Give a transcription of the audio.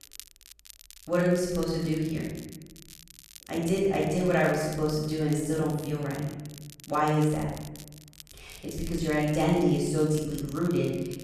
What are we supposed to do here? I did I did what I was supposed to do and it still don't feel right. Why is that? It's because your identity is so deeply rooted